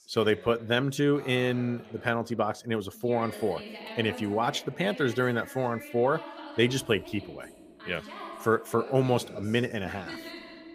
so they put them two in the penalty box and it was a 4 on 4 and if you watch the panthers during that 4 on 4 they just played keep away yeah for for almost a minute and a half